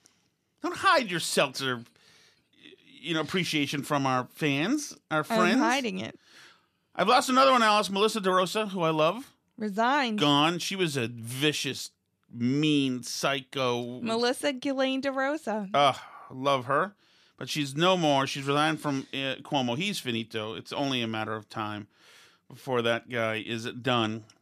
Don't hide your seltzer, you know, appreciation from our fans, our friends. I'm hiding it. I've lost another one, Alice Melissa Derosa, who I love. Resigned, gone. She was a vicious, mean psycho. Melissa Galen Derosa. Oh, love her, but she's no more. She's resigned from Cuomo. He's finito. It's only a matter of time before that guy is done.